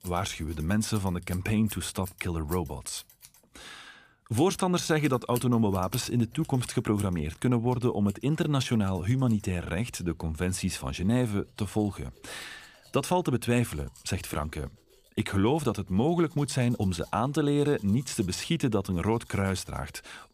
waarschuwen de mensen van de Campaign to Stop Killer Robots. Voorstanders zeggen dat autonome wapens in de toekomst geprogrammeerd kunnen worden om het internationaal humanitair recht, de conventies van Genève, te volgen. Dat valt te betwijfelen, zegt Franke. Ik geloof dat het mogelijk moet zijn om ze aan te leren niets te beschieten dat een rood kruis draagt,